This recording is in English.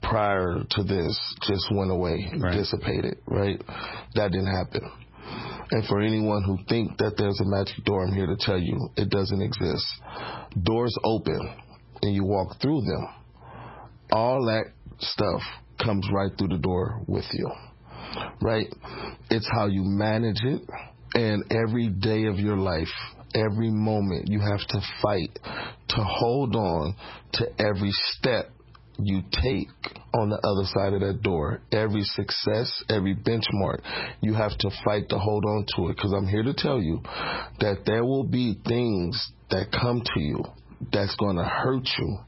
prior to this just went away, right. dissipated, right? That didn't happen. And for anyone who think that there's a magic door, I'm here to tell you it doesn't exist. Doors open and you walk through them, all that stuff comes right through the door with you, right? It's how you manage it. And every day of your life, every moment, you have to fight to hold on to every step you take on the other side of that door. Every success, every benchmark, you have to fight to hold on to it. Cause I'm here to tell you that there will be things that come to you that's gonna hurt you